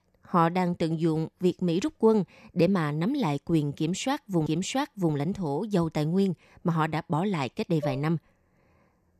họ đang tận dụng việc Mỹ rút quân để mà nắm lại quyền kiểm soát vùng kiểm soát vùng lãnh thổ giàu tài nguyên mà họ đã bỏ lại cách đây vài năm.